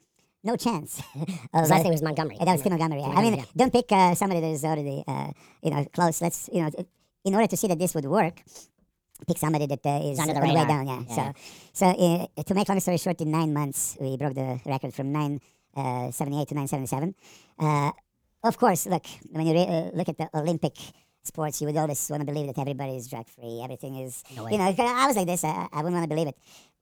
uh, no chance. His so uh, last name was Montgomery. Uh, that was Montgomery. Tim Montgomery, yeah. Montgomery. I mean, yeah. don't pick uh, somebody that is already, uh, you know, close. Let's, you know, th- in order to see that this would work, pick somebody that uh, is under the on radar. the way down. Yeah. yeah so, yeah. so uh, to make long story short, in nine months we broke the record from nine uh, seventy eight to nine seventy seven. Uh, of course, look, when you rea- uh, look at the Olympic sports, you would always want to believe that everybody is drug-free, everything is, no you way. know, cause I was like this, uh, I wouldn't want to believe it.